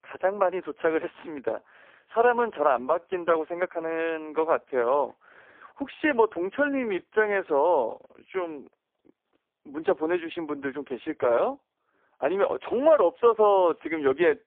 가장 많이 도착을 했습니다 사람은 잘안 바뀐다고 생각하는 것 같아요 혹시 뭐, 동철님 입장에서 좀, 문자 보내주신 분들 좀 계실까요? 아니면, 정말 없어서 지금 여기에